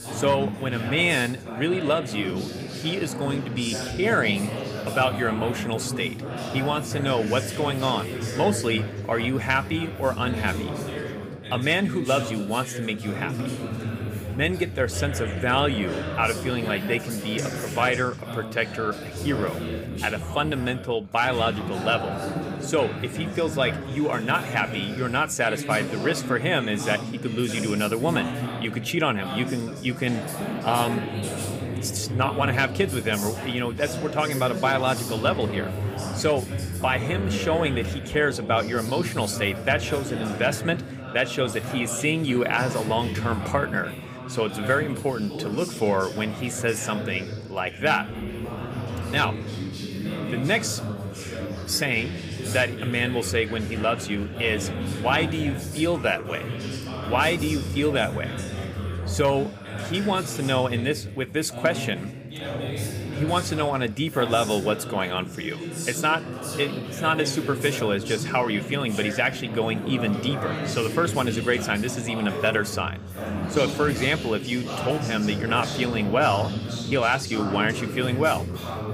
So, when a man really loves you, he is going to be caring about your emotional state. He wants to know what's going on. Mostly, are you happy or unhappy? A man who loves you wants to make you happy. Men get their sense of value out of feeling like they can be a provider, a protector, a hero at a fundamental biological level. So if he feels like you are not happy, you're not satisfied, the risk for him is that he could lose you to another woman. You could cheat on him. You can you can um, not want to have kids with him. You know that's we're talking about a biological level here. So by him showing that he cares about your emotional state, that shows an investment. That shows that he is seeing you as a long term partner. So it's very important to look for when he says something like that. Now, the next saying. That a man will say when he loves you is, Why do you feel that way? Why do you feel that way? So he wants to know in this, with this question, he wants to know on a deeper level what's going on for you. It's not, it, it's not as superficial as just how are you feeling, but he's actually going even deeper. So the first one is a great sign. This is even a better sign. So if, for example, if you told him that you're not feeling well, he'll ask you, Why aren't you feeling well?